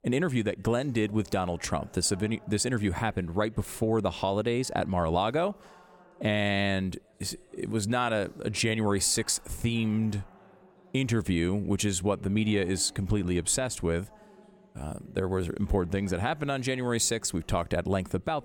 an interview that Glenn did with Donald Trump. This, this interview happened right before the holidays at Mar-a-Lago. And it was not a, a January 6th themed interview, which is what the media is completely obsessed with. Uh, there were important things that happened on January 6th. We've talked at length